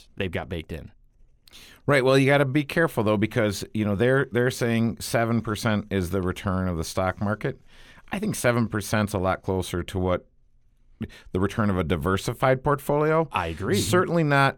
they've got baked in. Right. Well, you got to be careful though, because you know they're they're saying seven percent is the return of the stock market. I think seven percent is a lot closer to what the return of a diversified portfolio. I agree. Certainly not.